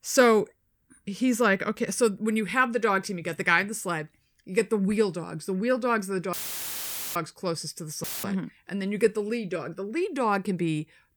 So he's like, okay. So when you have the dog team, you get the guy in the sled. You get the wheel dogs. The wheel dogs are the dogs closest to the sled, mm-hmm. and then you get the lead dog. The lead dog can be